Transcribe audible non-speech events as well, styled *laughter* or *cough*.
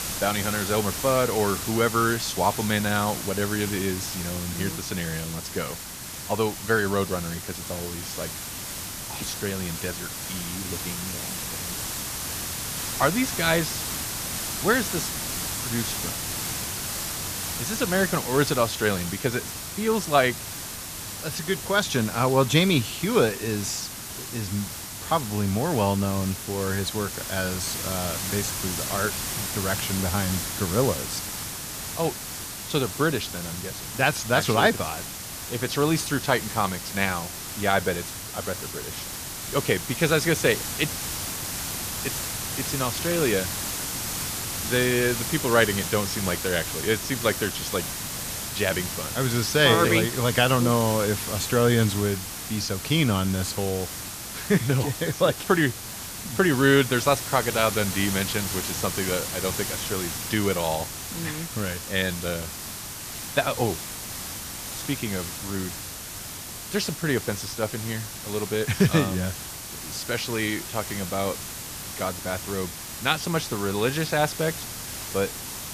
Bounty Hunter's Elmer Fudd, or whoever, swap them in out, whatever it is, you know, and mm-hmm. here's the scenario and let's go. Although very roadrunnery because it's always like Australian desert E looking yeah. thing. Are these guys? Where is this produced from? Is this American or is it Australian? Because it feels like that's a good question. Uh, well, Jamie Hewitt is is probably more well known for his work as uh, basically the art direction behind Gorillas. Oh, so they're British then? I'm guessing. That's that's Actually, what I if thought. It's, if it's released through Titan Comics now, yeah, I bet it's. I bet they're British. Okay, because I was going to say it. It's it's in australia the The people writing it don't seem like they're actually it seems like they're just like jabbing fun i was just saying like, like i don't know if australians would be so keen on this whole *laughs* no, yes, like, it's like pretty it's pretty rude there's lots of crocodile dundee mentions which is something that i don't think australians do at all mm-hmm. right and uh that oh speaking of rude there's some pretty offensive stuff in here a little bit um, *laughs* yeah especially talking about God's bathrobe, not so much the religious aspect, but